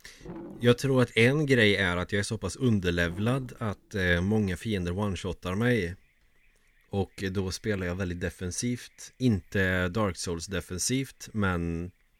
jag tror att en grej är att jag är så pass underlevlad Att många fiender one-shotar mig Och då spelar jag väldigt defensivt Inte dark souls defensivt Men